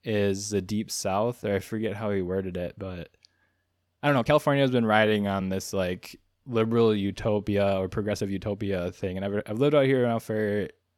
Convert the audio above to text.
is the deep south. Or I forget how he worded it, but I don't know. California has been riding on this like, liberal utopia or progressive utopia thing and I've I've lived out here now for